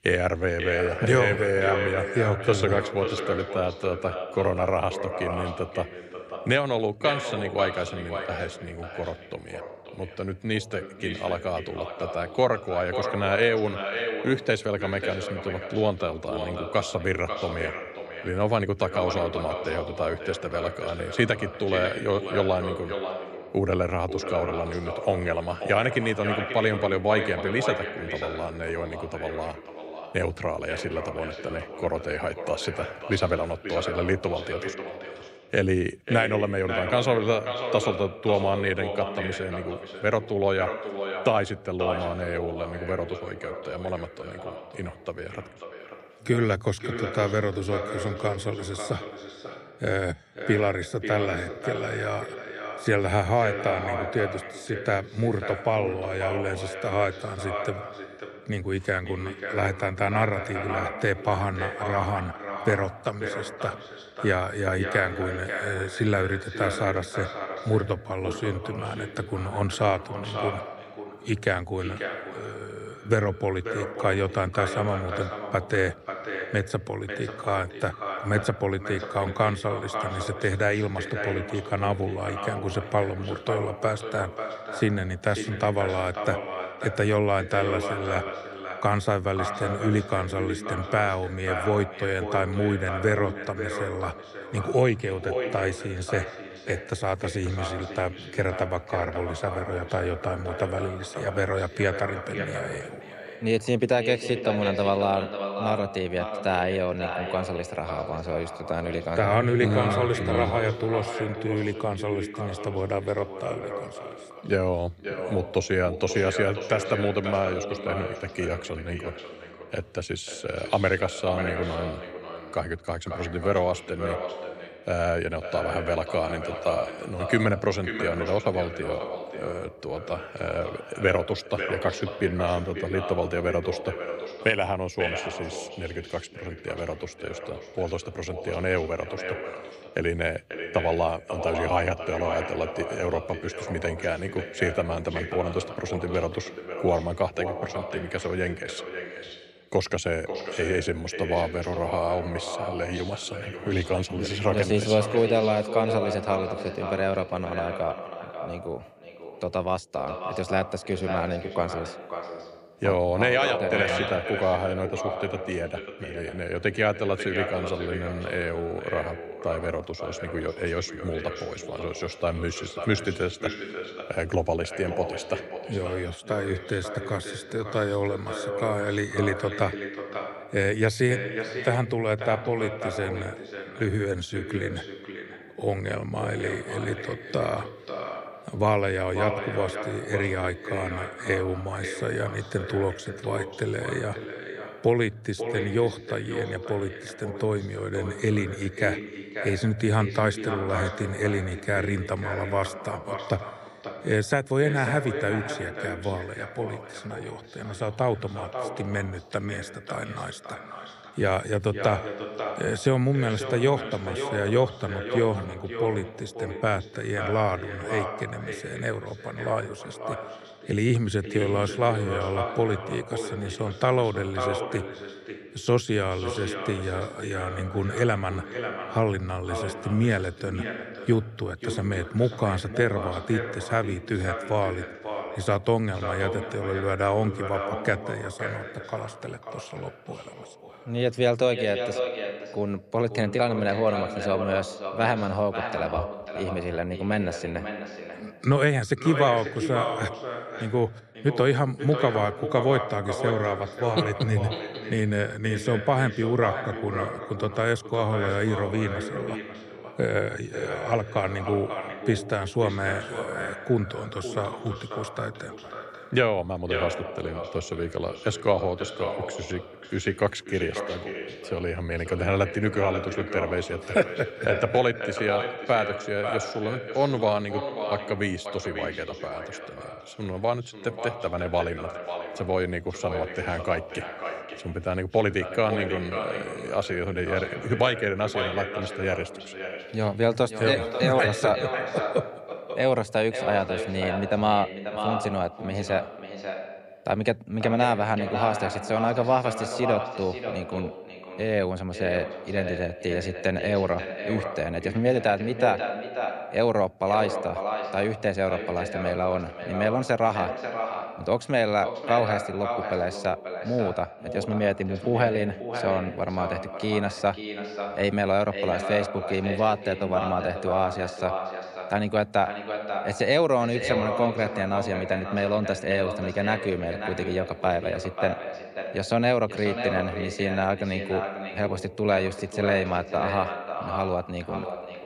ERVV ja Joo. EVM ja Joo, tuossa kaksi vuotta sitten oli tämä tuota koronarahastokin, niin tota, ne on ollut kanssa niin kuin aikaisemmin lähes niin kuin korottomia, mutta nyt niistäkin alkaa tulla tätä korkoa ja koska nämä EUn yhteisvelkamekanismit ovat luonteeltaan niin kuin kassavirrattomia, eli ne on vain niin takausautomaatteja otetaan yhteistä velkaa, niin siitäkin tulee jo, jollain niin kuin uudelle rahoituskaudella niin nyt ongelma. Ja ainakin niitä on niin paljon paljon vaikeampi lisätä, kun tavallaan – ne ei ole niin tavallaan neutraaleja sillä tavoin, että ne korot ei haittaa sitä lisävelanottoa sillä liittovaltiotasolla. Eli näin ollen me joudutaan kansalliselta tasolta tuomaan niiden kattamiseen niin verotuloja – tai sitten luomaan EUlle niin verotusoikeutta, ja molemmat on niin inhoittavia ratkaisuja. Kyllä, koska tota verotusoikeus on kansallisessa pilarissa tällä hetkellä, ja – Siellähän haetaan niin kuin tietysti sitä murtopalloa ja yleensä sitä haetaan sitten, niin kuin ikään kuin lähdetään, tämä narratiivi lähtee pahana rahan verottamisesta. Ja, ja ikään kuin sillä yritetään saada se murtopallo syntymään, että kun on saatu niin kuin, ikään kuin veropolitiikkaa jotain, tämä sama muuten pätee metsäpolitiikkaa, että – kun metsäpolitiikka on kansallista, niin se tehdään ilmastopolitiikan avulla ikään kuin se pallonmurto, jolla päästään sinne, niin tässä on tavallaan, että, että jollain tällaisella kansainvälisten ylikansallisten pääomien voittojen tai muiden verottamisella niin kuin oikeutettaisiin se, että saataisiin ihmisiltä kerätä vaikka arvonlisäveroja tai jotain muita välillisiä veroja Pietarin penniä EUlle. Niin, että siinä pitää keksiä tuommoinen tavallaan narratiivi, että tämä ei ole niin kuin kansallista rahaa, vaan se on just jotain ylikansallista. Tämä on ylikansallista mm, rahaa mm. ja tulos syntyy ylikansallisesti, niin sitä voidaan verottaa ylikansallisesti. Joo, mutta tosiaan, tosiasia tästä muuten mä joskus tehnyt itsekin jakson, niin kuin, että siis Amerikassa on niin kuin noin 28 prosentin veroaste, niin, ja ne ottaa vähän velkaa, niin tota, noin 10 prosenttia on niitä osavaltio- tuota, verotusta ja 20 pinnaa on tota liittovaltioverotusta. Meillähän on Suomessa siis 42 prosenttia verotusta, josta 15 prosenttia on EU-verotusta. Eli ne tavallaan on täysin haihattuja ajatella, että Eurooppa pystyisi mitenkään niin kuin siirtämään tämän puolentoista prosentin verotus kuormaan 20 prosenttiin, mikä se on Jenkeissä. Koska se ei, ei semmoista vaan verorahaa ole missään leijumassa niin kuin ylikansallisessa jo, rakenteessa. Ja siis voisi kuitella, että kansalliset hallitukset ympäri Euroopan on aika niin kuin tota vastaan. Että jos lähdettäisiin kysymään niin kuin kansallis... No, Joo, ne ei aterinaan ajattele aterinaan. sitä, kukaan ei noita suhteita tiedä. Eli ne jotenkin ajatellaan, että se ylikansallinen EU-raha tai verotus olisi, niin kuin, ei olisi multa pois, vaan se olisi jostain mystisestä mystis- globalistien potista. Joo, jostain yhteisestä kassasta, jota ei ole olemassakaan. Eli, eli tota, ja sitten tähän tulee tämä poliittisen lyhyen syklin ongelma, eli, eli tota, vaaleja on jatkuvasti eri aikaana EU-maissa ja niiden tulokset vaihtelee ja poliittisten johtajien ja poliittisten toimijoiden elinikä, ei se nyt ihan taistelulähetin elinikä rintamalla vastaan, mutta sä et voi enää hävitä yksiäkään vaaleja poliittisena johtajana, sä oot automaattisesti mennyttä miestä tai naista ja, ja tota, se on mun mielestä johtamassa ja johtanut jo niin poliittisten päättäjien laadun heikkenemiseen Euroopan laajuisesti. Eli ihmiset, joilla olisi lahjoja olla politiikassa, niin se on taloudellisesti, sosiaalisesti ja, ja niin elämänhallinnallisesti elämän hallinnallisesti mieletön juttu, että sä meet mukaan, sä tervaat itse, sä vaalit, niin saat ongelma jätettä, jolle lyödään onkin vapa käteen ja sanoa, että kalastelet tuossa loppuelämässä. Niin, et vielä toikea, että vielä toikin, että kun poliittinen tilanne menee huonommaksi, niin se on myös vähemmän houkutteleva ihmisille niin kuin mennä sinne. No eihän se kiva ole, kun se, niin kuin, nyt on ihan mukavaa, kuka voittaakin seuraavat vaalit, niin, niin, niin se on pahempi urakka kuin, kuin tuota Esko Ahola ja Iiro Viinasella alkaa niin kuin pistää Suomeen kuntoon tuossa huhtikuusta eteenpäin. Joo, mä muuten haastattelin toissa viikolla SKH tuosta 192-kirjasta, kun se oli ihan mielenkiintoinen. Hän lähetti nykyhallitukselle terveisiä, että, että poliittisia päätöksiä, jos sulla nyt on vaan niin kuin vaikka viisi tosi vaikeita päätöstä, niin sun on vaan nyt sitten tehtävä ne valinnat. Että se voi niin kuin sanoa, että tehdään kaikki. Sun pitää niin politiikkaa niin asioiden, vaikeiden asioiden laittamista järjestykseen. Joo, vielä tuosta <e-eurosta, tosti> eurosta yksi ajatus. Niin mitä mä funtsi että mihin se, tai mikä, mikä mä näen vähän niin kuin haasteeksi, että se on aika vahvasti sidottu niin kuin EUn semmoiseen identiteettiin ja sitten euro yhteen. Että jos me mietitään, että mitä eurooppalaista tai yhteiseurooppalaista meillä on, niin meillä on se raha, mutta onko meillä kauheasti loppupeleissä muuta? Että jos me mietin mun puhelin, se on varmaan tehty Kiinassa, ei meillä ole eurooppalaista Facebookia, mun vaatteet on varmaan tehty Aasiassa. Tai niin kuin, että että se euro on yksi semmoinen konkreettinen asia, mitä nyt meillä on tästä eu mikä näkyy meille kuitenkin joka päivä. Ja sitten, jos se on eurokriittinen, niin siinä aika niin kuin helposti tulee just sit se leima, että aha, niin haluat niin kuin